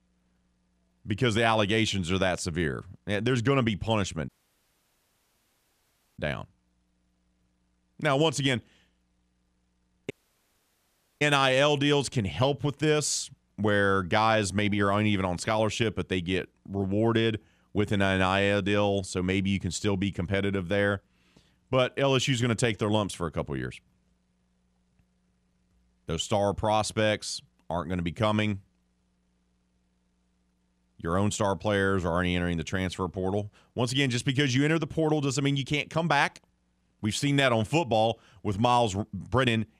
because the allegations are that severe. There's going to be punishment down now. Once again, NIL deals can help with this, where guys maybe are uneven on scholarship, but they get rewarded with an NIL deal. So maybe you can still be competitive there. But LSU is going to take their lumps for a couple years those star prospects aren't going to be coming your own star players aren't entering the transfer portal once again just because you enter the portal doesn't mean you can't come back we've seen that on football with miles brennan